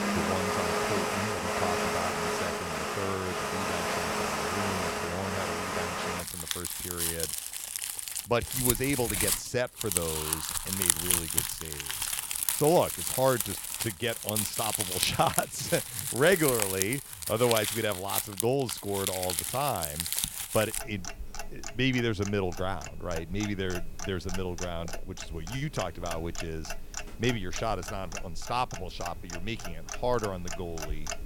The ones on Colton that we talked about in the second, the third, the rebound chance on Maroon. Kalorn had a rebound chance in the first period, but he was able to get set for those and made really good saves. So look, it's hard to to get unstoppable shots regularly. Otherwise, we'd have lots of goals scored all the time. But it. Maybe there's a middle ground, right? Maybe there there's a middle ground, which is what you talked about, which is maybe your shot is not an unstoppable shot, but you're making it harder on the goalie